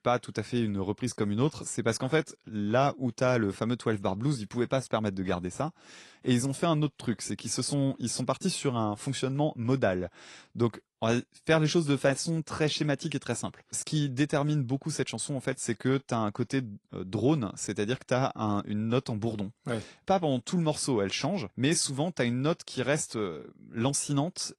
pas tout à fait une reprise comme une autre, c'est parce qu'en fait, là où tu as le fameux twelve bar blues, ils ne pouvaient pas se permettre de garder ça. Et ils ont fait un autre truc, c'est qu'ils se sont, ils sont partis sur un fonctionnement modal. Donc, on va faire les choses de façon très schématique et très simple. Ce qui détermine beaucoup cette chanson, en fait, c'est que tu as un côté drone, c'est-à-dire que tu as un, une note en bourdon. Ouais. Pas pendant tout le morceau, elle change, mais souvent, tu as une note qui reste lancinante